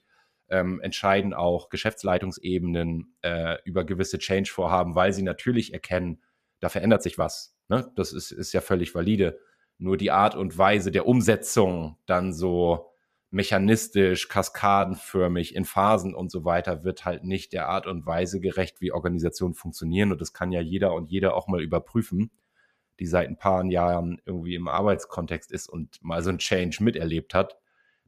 entscheiden auch Geschäftsleitungsebenen äh, über gewisse Change-Vorhaben, weil sie natürlich erkennen, da verändert sich was. Das ist, ist ja völlig valide. Nur die Art und Weise der Umsetzung, dann so mechanistisch, kaskadenförmig, in Phasen und so weiter, wird halt nicht der Art und Weise gerecht, wie Organisationen funktionieren. Und das kann ja jeder und jeder auch mal überprüfen, die seit ein paar Jahren irgendwie im Arbeitskontext ist und mal so ein Change miterlebt hat,